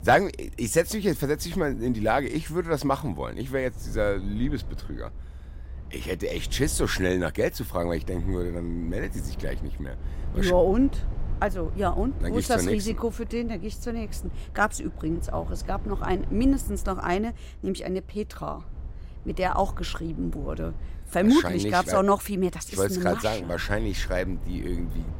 Sagen, ich setze mich jetzt versetze ich mal in die Lage, ich würde das machen wollen. Ich wäre jetzt dieser Liebesbetrüger. Ich hätte echt Schiss, so schnell nach Geld zu fragen, weil ich denken würde, dann meldet sie sich gleich nicht mehr. Ja und also ja und wo ist das Risiko für den? Da gehe ich zur nächsten. Gab es übrigens auch. Es gab noch ein mindestens noch eine, nämlich eine Petra mit der auch geschrieben wurde. Vermutlich gab es auch noch viel mehr. Das ich wollte es gerade sagen, wahrscheinlich schreiben die irgendwie